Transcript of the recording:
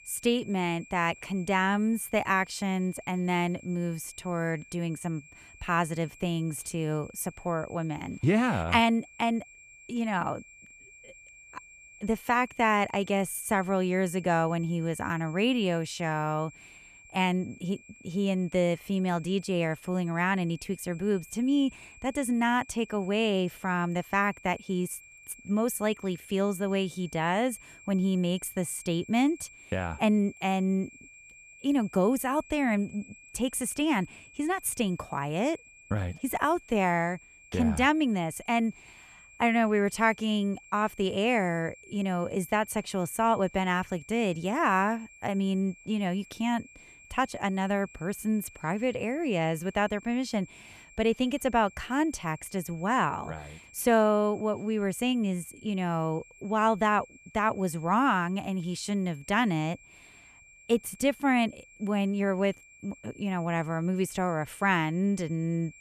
statement that condemns the actions and then moves toward doing some positive things to support women. Yeah. And and you know the fact that I guess several years ago when he was on a radio show and he he and the female dj are fooling around and he tweaks her boobs to me that does not take away from the fact that he's most likely feels the way he does when he makes the statement yeah and and you know goes out there and takes a stand he's not staying quiet right he's out there condemning yeah. this and i don't know we were talking off the air you know is that sexual assault what Ben Affleck did yeah i mean you know you can't Touch another person's private areas without their permission, but I think it's about context as well. Right. So what we were saying is, you know, while that that was wrong and he shouldn't have done it, it's different when you're with, you know, whatever a movie star or a friend, and